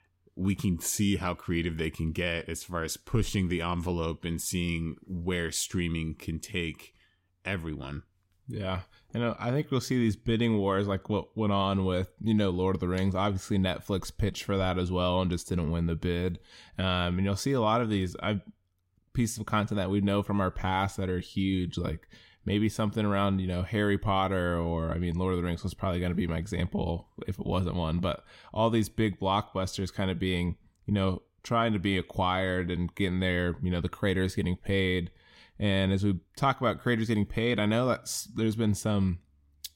we can see how creative they can get as far as pushing the envelope and seeing where streaming can take everyone yeah and i think we'll see these bidding wars like what went on with you know lord of the rings obviously netflix pitched for that as well and just didn't win the bid um and you'll see a lot of these i pieces of content that we know from our past that are huge like maybe something around you know harry potter or i mean lord of the rings was probably going to be my example if it wasn't one but all these big blockbusters kind of being you know trying to be acquired and getting there you know the creators getting paid and as we talk about creators getting paid i know that there's been some